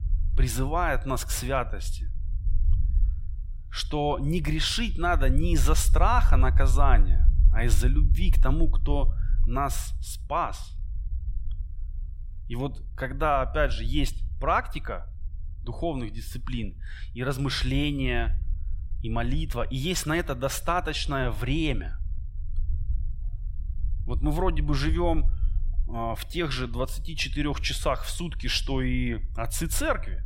призывает нас к святости. Что не грешить надо не из-за страха наказания, а из-за любви к тому, кто нас спас. И вот когда, опять же, есть практика духовных дисциплин, и размышление, и молитва, и есть на это достаточное время. Вот мы вроде бы живем в тех же 24 часах в сутки, что и отцы церкви.